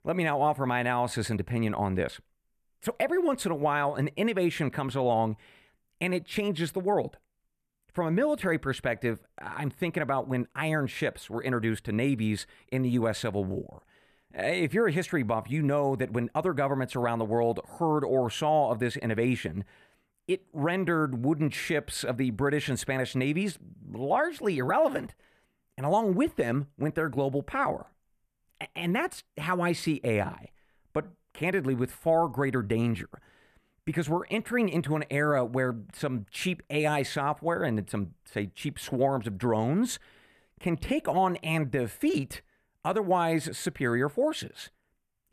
Let me now offer my analysis and opinion on this. So, every once in a while, an innovation comes along and it changes the world. From a military perspective, I'm thinking about when iron ships were introduced to navies in the US Civil War. If you're a history buff, you know that when other governments around the world heard or saw of this innovation, it rendered wooden ships of the British and Spanish navies largely irrelevant. And along with them went their global power and that's how i see ai but candidly with far greater danger because we're entering into an era where some cheap ai software and some say cheap swarms of drones can take on and defeat otherwise superior forces